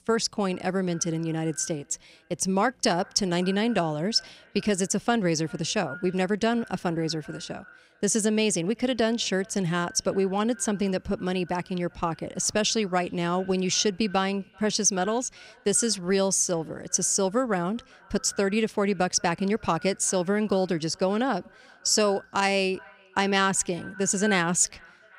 first coin ever minted in the United States. It's marked up to $99 because it's a fundraiser for the show. We've never done a fundraiser for the show. This is amazing. We could have done shirts and hats, but we wanted something that put money back in your pocket, especially right now when you should be buying precious metals. This is real silver. It's a silver round, puts 30 to 40 bucks back in your pocket. Silver and gold are just going up. So I I'm asking. This is an ask.